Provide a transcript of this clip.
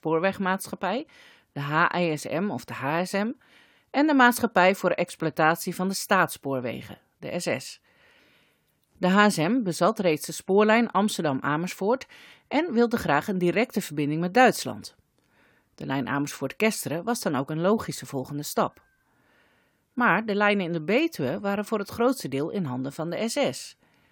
De HISM of de HSM en de Maatschappij voor Exploitatie van de Staatsspoorwegen, de SS. De HSM bezat reeds de spoorlijn Amsterdam-Amersfoort en wilde graag een directe verbinding met Duitsland. De lijn Amersfoort-Kesteren was dan ook een logische volgende stap. Maar de lijnen in de Betuwe waren voor het grootste deel in handen van de SS.